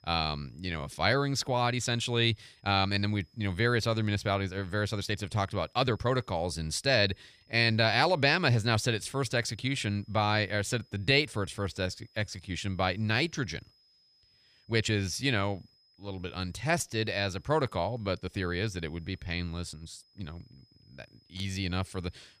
you know a firing squad essentially um, and then we you know various other municipalities or various other states have talked about other protocols instead and uh, Alabama has now set its first execution by or set the date for its first ex- execution by nitrogen. Which is, you know, a little bit untested as a protocol, but the theory is that it would be painless and, you know, easy enough for the